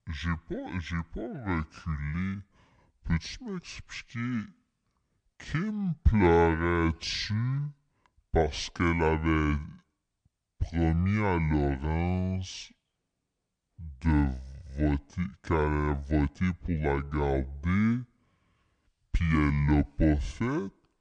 j'ai, pas, j'ai pas reculé peux-tu m'expliquer Kim pleurait tu parce qu'elle avait promis à Laurence de voter qu'elle allait voté pour la garder puis elle l'a pas faite